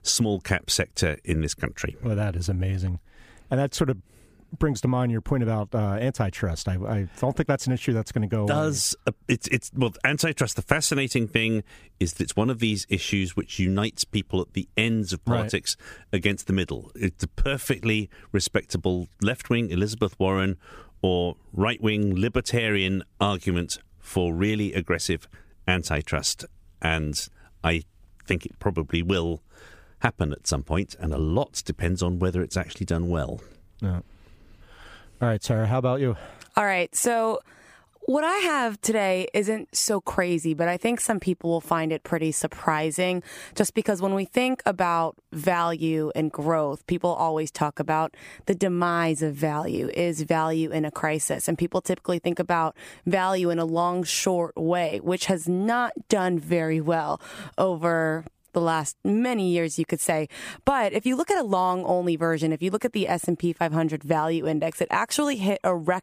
small cap sector in this country. Well, that is amazing. And that sort of brings to mind your point about uh, antitrust. I, I don't think that's an issue that's going to go away. It's, it's, well, antitrust, the fascinating thing is that it's one of these issues which unites people at the ends of politics. Right against the middle. it's a perfectly respectable left-wing elizabeth warren or right-wing libertarian argument for really aggressive antitrust and i think it probably will happen at some point and a lot depends on whether it's actually done well. yeah all right, sarah, how about you? all right, so. What I have today isn't so crazy, but I think some people will find it pretty surprising just because when we think about value and growth, people always talk about the demise of value is value in a crisis. And people typically think about value in a long, short way, which has not done very well over the last many years, you could say. But if you look at a long only version, if you look at the S and P 500 value index, it actually hit a